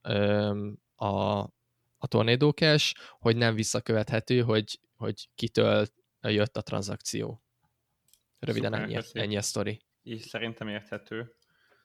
a, a Tornédókes, hogy nem visszakövethető, hogy hogy kitől jött a tranzakció. Röviden Szuker, ennyi, a, ennyi a sztori. Így szerintem érthető.